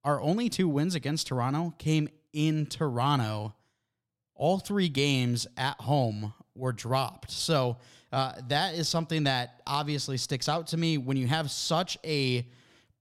our only two wins against Toronto came in Toronto. All three games at home were dropped. So uh, that is something that obviously sticks out to me. When you have such a